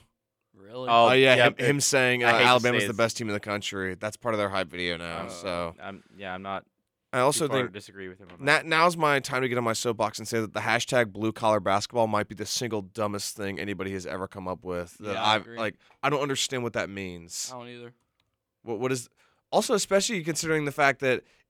Really? Uh, oh yeah, yep. him, him saying uh, Alabama's say the best team in the country. That's part of their hype video now. Oh. So I'm yeah, I'm not i also think disagree with him now now's my time to get on my soapbox and say that the hashtag blue collar basketball might be the single dumbest thing anybody has ever come up with yeah, that I like i don't understand what that means i don't either what, what is also especially considering the fact that